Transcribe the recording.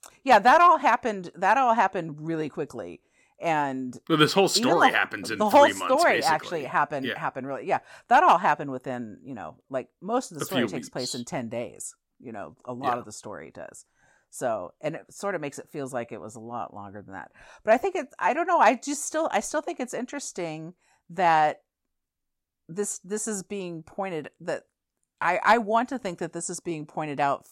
Yeah, that all happened. That all happened really quickly, and well, this whole story you know, like, happens in the three whole story months, actually happened yeah. happened really. Yeah, that all happened within you know, like most of the a story takes weeks. place in ten days. You know, a lot yeah. of the story does. So, and it sort of makes it feels like it was a lot longer than that. But I think it. I don't know. I just still. I still think it's interesting that this this is being pointed that. I, I want to think that this is being pointed out